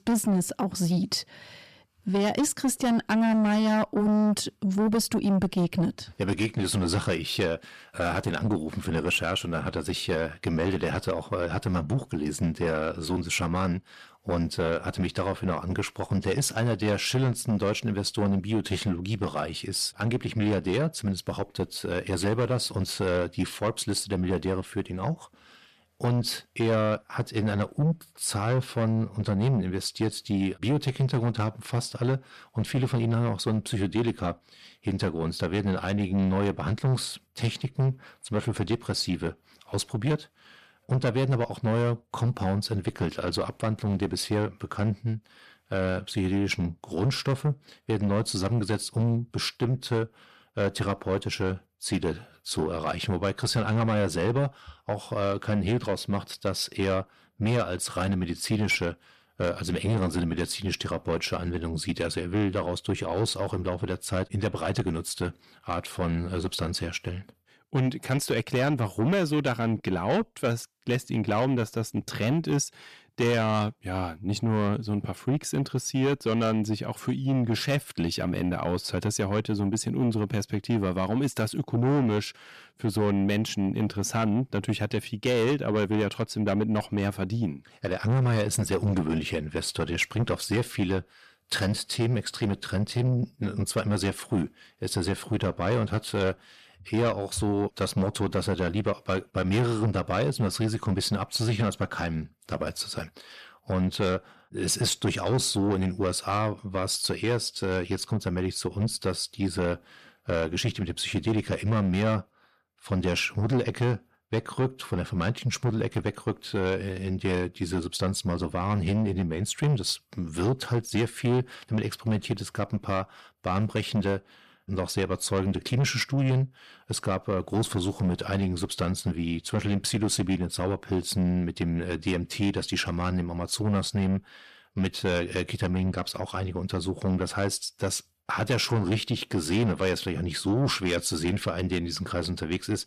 Business auch sieht. Wer ist Christian Angermeier und wo bist du ihm begegnet? Er begegnet ist so eine Sache. Ich äh, hatte ihn angerufen für eine Recherche und dann hat er sich äh, gemeldet. Er hatte auch äh, hatte mal ein Buch gelesen, der Sohn des Schamanen und äh, hatte mich daraufhin auch angesprochen. Der ist einer der schillerndsten deutschen Investoren im Biotechnologiebereich, ist angeblich Milliardär, zumindest behauptet äh, er selber das und äh, die Forbes-Liste der Milliardäre führt ihn auch. Und er hat in einer Unzahl von Unternehmen investiert, die Biotech-Hintergrund haben, fast alle. Und viele von ihnen haben auch so einen Psychedelika-Hintergrund. Da werden in einigen neue Behandlungstechniken, zum Beispiel für Depressive, ausprobiert. Und da werden aber auch neue Compounds entwickelt. Also Abwandlungen der bisher bekannten äh, psychedelischen Grundstoffe werden neu zusammengesetzt, um bestimmte... Äh, therapeutische Ziele zu erreichen. Wobei Christian Angermeier selber auch äh, keinen Hehl daraus macht, dass er mehr als reine medizinische, äh, also im engeren Sinne medizinisch-therapeutische Anwendungen sieht. Also er will daraus durchaus auch im Laufe der Zeit in der breite genutzte Art von äh, Substanz herstellen. Und kannst du erklären, warum er so daran glaubt? Was lässt ihn glauben, dass das ein Trend ist? Der ja nicht nur so ein paar Freaks interessiert, sondern sich auch für ihn geschäftlich am Ende auszahlt. Das ist ja heute so ein bisschen unsere Perspektive. Warum ist das ökonomisch für so einen Menschen interessant? Natürlich hat er viel Geld, aber er will ja trotzdem damit noch mehr verdienen. Ja, der Angermeier ist ein sehr ungewöhnlicher Investor. Der springt auf sehr viele Trendthemen, extreme Trendthemen, und zwar immer sehr früh. Er ist da sehr früh dabei und hat. Äh, eher auch so das Motto, dass er da lieber bei, bei mehreren dabei ist um das Risiko ein bisschen abzusichern, als bei keinem dabei zu sein. Und äh, es ist durchaus so in den USA, was zuerst, äh, jetzt kommt es allmählich zu uns, dass diese äh, Geschichte mit der Psychedelika immer mehr von der Schmuddelecke wegrückt, von der vermeintlichen Schmuddelecke wegrückt, äh, in der diese Substanzen mal so waren, hin in den Mainstream. Das wird halt sehr viel damit experimentiert. Es gab ein paar bahnbrechende und auch sehr überzeugende klinische Studien. Es gab Großversuche mit einigen Substanzen wie zum Beispiel dem Psilocybin in Zauberpilzen, mit dem DMT, das die Schamanen im Amazonas nehmen, mit Ketamin gab es auch einige Untersuchungen. Das heißt, das hat er schon richtig gesehen. weil war jetzt vielleicht auch nicht so schwer zu sehen für einen, der in diesem Kreis unterwegs ist,